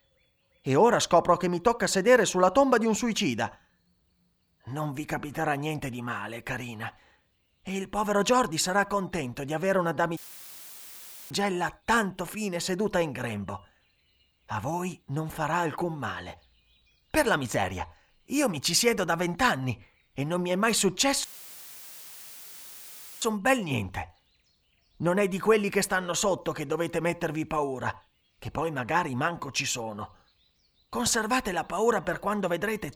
E ora scopro che mi tocca sedere sulla tomba di un suicida. Non vi capiterà niente di male, carina. E il povero Jordi sarà contento di avere una damigella tanto fine seduta in grembo. A voi non farà alcun male. Per la miseria, io mi ci siedo da vent'anni e non mi è mai successo un bel niente. Non è di quelli che stanno sotto che dovete mettervi paura, che poi magari manco ci sono. Conservate la paura per quando vedrete